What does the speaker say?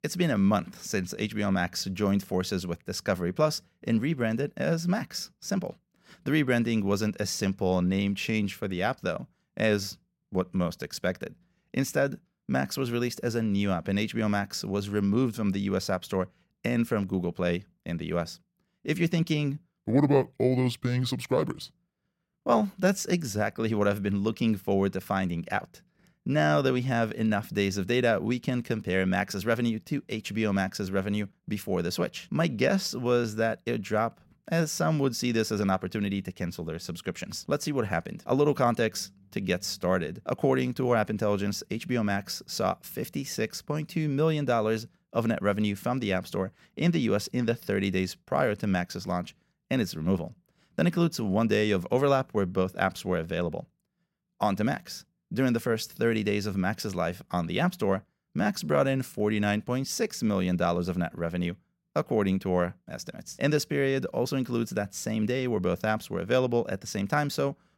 it's been a month since HBO Max joined forces with Discovery Plus and rebranded as Max. Simple. The rebranding wasn't a simple name change for the app though, as what most expected. Instead, Max was released as a new app and HBO Max was removed from the US App Store and from Google Play in the US. If you're thinking, what about all those paying subscribers? Well, that's exactly what I've been looking forward to finding out. Now that we have enough days of data, we can compare Max's revenue to HBO Max's revenue before the switch. My guess was that it'd drop as some would see this as an opportunity to cancel their subscriptions. Let's see what happened. A little context to get started. According to our app intelligence, HBO Max saw $56.2 million of net revenue from the App Store in the US in the 30 days prior to Max's launch and its removal. That includes one day of overlap where both apps were available. On to Max. During the first 30 days of Max's life on the App Store, Max brought in $49.6 million of net revenue, according to our estimates. And this period also includes that same day where both apps were available at the same time. So